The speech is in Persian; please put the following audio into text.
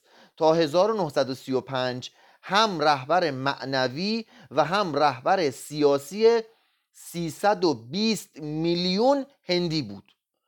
تا 1935 هم رهبر معنوی و هم رهبر سیاسی 320 سی میلیون هندی بود